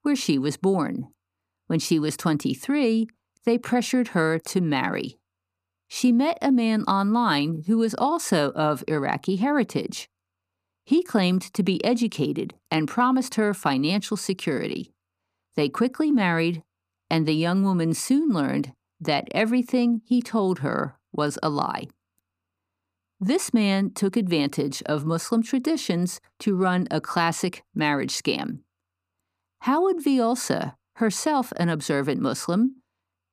where she was born. When she was 23, they pressured her to marry. She met a man online who was also of Iraqi heritage. He claimed to be educated and promised her financial security. They quickly married, and the young woman soon learned that everything he told her was a lie. This man took advantage of Muslim traditions to run a classic marriage scam. How would Violsa, herself an observant Muslim,